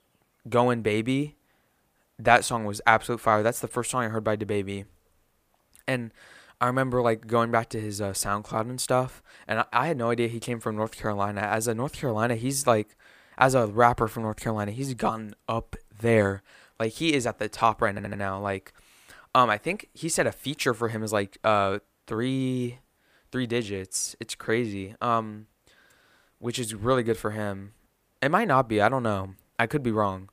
going baby. That song was absolute fire. That's the first song I heard by the baby, and I remember like going back to his uh, SoundCloud and stuff. And I had no idea he came from North Carolina. As a North Carolina, he's like as a rapper from north carolina he's gotten up there like he is at the top right now like um i think he said a feature for him is like uh three three digits it's crazy um which is really good for him it might not be i don't know i could be wrong